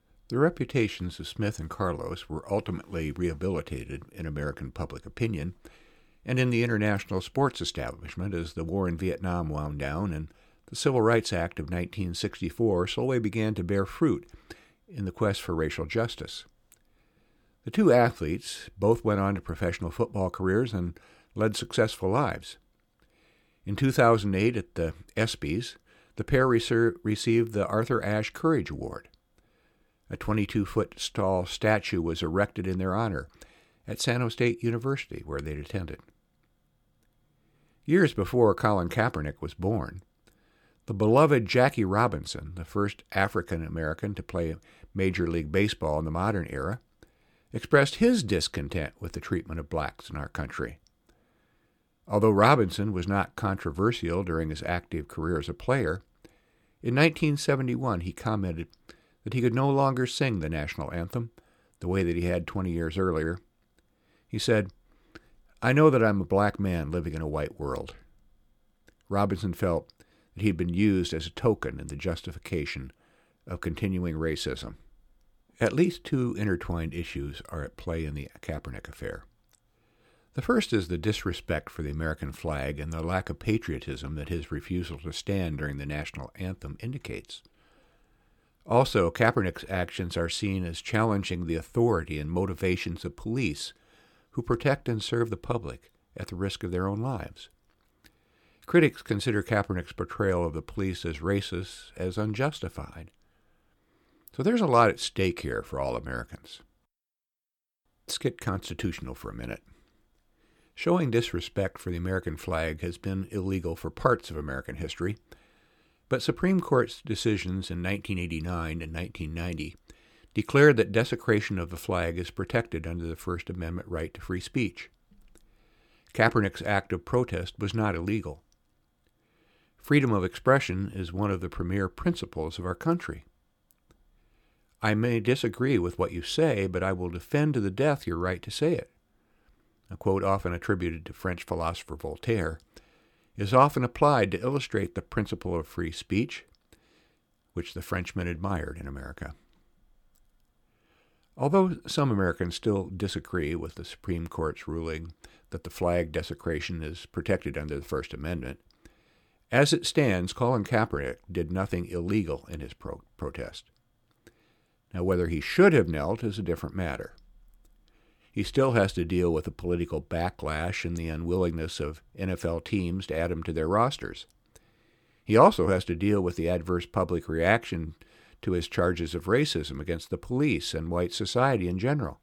The reputations of Smith and Carlos were ultimately rehabilitated in American public opinion and in the international sports establishment as the war in Vietnam wound down and the Civil Rights Act of 1964 slowly began to bear fruit in the quest for racial justice. The two athletes both went on to professional football careers and led successful lives. In 2008, at the ESPYs, the pair received the Arthur Ashe Courage Award. A 22 foot tall statue was erected in their honor at San Jose State University, where they'd attended. Years before Colin Kaepernick was born, the beloved Jackie Robinson, the first African American to play Major League Baseball in the modern era, expressed his discontent with the treatment of blacks in our country. Although Robinson was not controversial during his active career as a player, in 1971 he commented, That he could no longer sing the national anthem the way that he had 20 years earlier. He said, I know that I'm a black man living in a white world. Robinson felt that he had been used as a token in the justification of continuing racism. At least two intertwined issues are at play in the Kaepernick Affair. The first is the disrespect for the American flag and the lack of patriotism that his refusal to stand during the national anthem indicates. Also, Kaepernick's actions are seen as challenging the authority and motivations of police who protect and serve the public at the risk of their own lives. Critics consider Kaepernick's portrayal of the police as racist as unjustified. So there's a lot at stake here for all Americans. Let's get constitutional for a minute. Showing disrespect for the American flag has been illegal for parts of American history. But Supreme Court's decisions in 1989 and 1990 declared that desecration of the flag is protected under the First Amendment right to free speech. Kaepernick's act of protest was not illegal. Freedom of expression is one of the premier principles of our country. I may disagree with what you say, but I will defend to the death your right to say it. A quote often attributed to French philosopher Voltaire, is often applied to illustrate the principle of free speech, which the Frenchmen admired in America. Although some Americans still disagree with the Supreme Court's ruling that the flag desecration is protected under the First Amendment, as it stands, Colin Kaepernick did nothing illegal in his pro- protest. Now, whether he should have knelt is a different matter. He still has to deal with the political backlash and the unwillingness of NFL teams to add him to their rosters. He also has to deal with the adverse public reaction to his charges of racism against the police and white society in general.